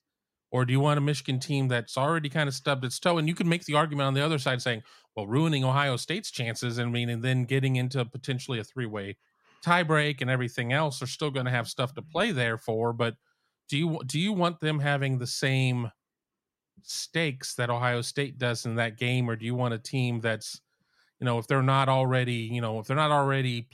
Or do you want a Michigan team that's already kind of stubbed its toe? And you can make the argument on the other side saying, well, ruining Ohio State's chances and, I mean, and then getting into potentially a three way tiebreak and everything else are still going to have stuff to play there for. But do you, do you want them having the same stakes that Ohio State does in that game? Or do you want a team that's, you know, if they're not already, you know, if they're not already